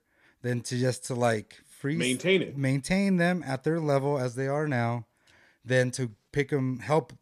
than to just to like freeze maintain it maintain them at their level as they are now, than to pick them help